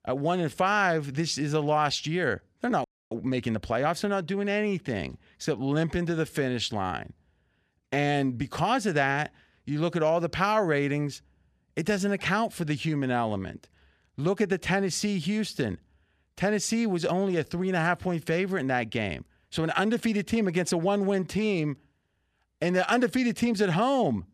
At one in five, this is a lost year. They're not making the playoffs. They're not doing anything except limp into the finish line. And because of that, you look at all the power ratings, it doesn't account for the human element. Look at the Tennessee Houston. Tennessee was only a three and a half point favorite in that game. So, an undefeated team against a one win team, and the undefeated teams at home